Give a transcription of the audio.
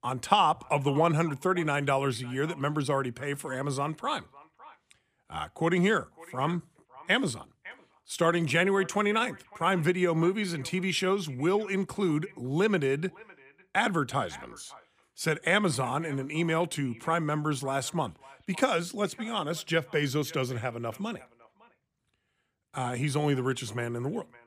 on top of the $139 a year that members already pay for Amazon Prime. Uh, quoting here from Amazon. Starting January 29th, Prime Video movies and TV shows will include limited advertisements, said Amazon in an email to Prime members last month. Because, let's be honest, Jeff Bezos doesn't have enough money. Uh, he's only the richest man in the world,